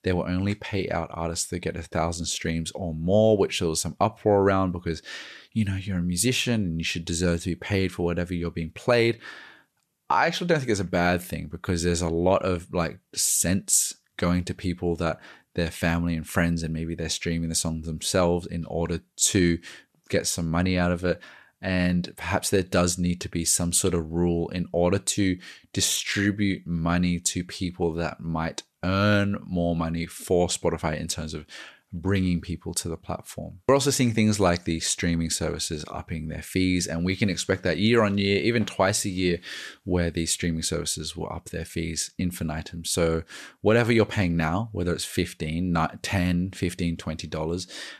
they will only pay out artists that get a thousand streams or more. Which there was some uproar around because, you know, you're a musician and you should deserve to be paid for whatever you're being played. I actually don't think it's a bad thing because there's a lot of like sense going to people that their family and friends and maybe they're streaming the songs themselves in order to get some money out of it and perhaps there does need to be some sort of rule in order to distribute money to people that might earn more money for Spotify in terms of bringing people to the platform. We're also seeing things like the streaming services upping their fees, and we can expect that year on year, even twice a year, where these streaming services will up their fees infinitum. So whatever you're paying now, whether it's 15, not 10, 15, $20,